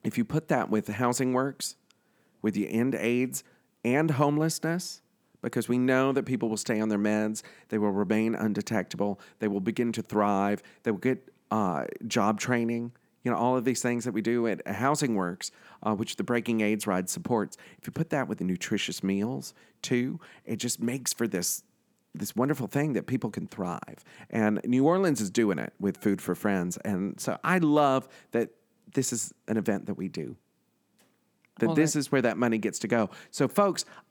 if you put that with the Housing Works, with the end AIDS and homelessness, because we know that people will stay on their meds, they will remain undetectable, they will begin to thrive, they will get uh, job training you know all of these things that we do at housing works uh, which the breaking aids ride supports if you put that with the nutritious meals too it just makes for this this wonderful thing that people can thrive and new orleans is doing it with food for friends and so i love that this is an event that we do that well, this that- is where that money gets to go so folks